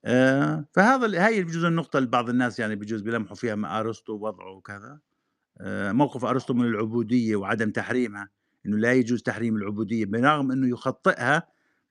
فهذا ال... هي بجوز النقطه اللي بعض الناس يعني بجوز بلمحوا فيها ارسطو وضعه وكذا. موقف ارسطو من العبوديه وعدم تحريمها انه لا يجوز تحريم العبوديه برغم انه يخطئها